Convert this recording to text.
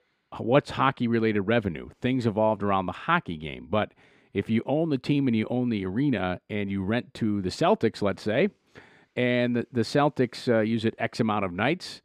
what's hockey related revenue? Things evolved around the hockey game. But if you own the team and you own the arena and you rent to the Celtics, let's say. And the Celtics uh, use it X amount of nights.